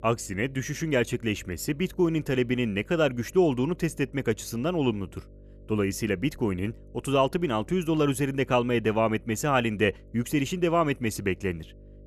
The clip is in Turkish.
Aksine düşüşün gerçekleşmesi Bitcoin'in talebinin ne kadar güçlü olduğunu test etmek açısından olumludur. Dolayısıyla Bitcoin'in 36600 dolar üzerinde kalmaya devam etmesi halinde yükselişin devam etmesi beklenir.